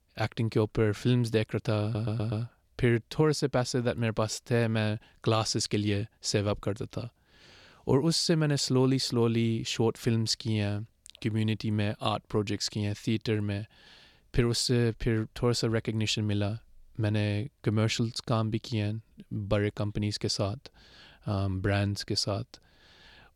ایکٹنگ کے اوپر فلمس دیکھ رہا تھا پھر تھوڑے سے پیسے میرے پاس تھے میں کلاسز کے لیے سیو اپ کرتا تھا اور اس سے میں نے سلولی سلولی شارٹ فلمس کیے ہیں کمیونٹی میں آرٹ پروجیکٹس کیے ہیں تھیٹر میں پھر اس سے پھر تھوڑا سا ریکگنیشن ملا میں نے کمرشلس کام بھی کیے ہیں بڑے کمپنیز کے ساتھ برانڈس کے ساتھ